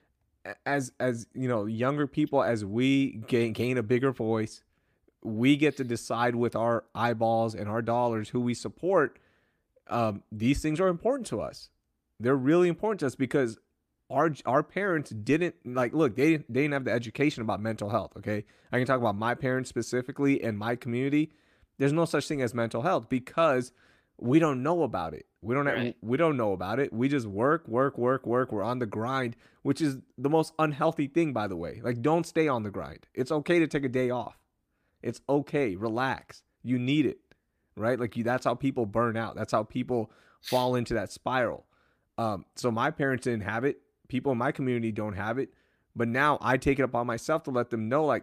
as as you know younger people as we gain, gain a bigger voice we get to decide with our eyeballs and our dollars who we support um, these things are important to us they're really important to us because our, our parents didn't like, look, they, they didn't have the education about mental health. Okay. I can talk about my parents specifically and my community. There's no such thing as mental health because we don't know about it. We don't, have, right. we don't know about it. We just work, work, work, work. We're on the grind, which is the most unhealthy thing, by the way. Like, don't stay on the grind. It's okay to take a day off. It's okay. Relax. You need it. Right. Like, you, that's how people burn out, that's how people fall into that spiral. Um, so my parents didn't have it. People in my community don't have it. But now I take it upon myself to let them know,